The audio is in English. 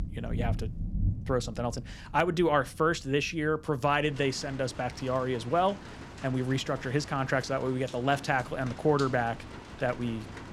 you know you have to throw something else in. I would do our first this year, provided they send us back Yari as well. And we restructure his contracts. So that way we get the left tackle and the quarterback that we,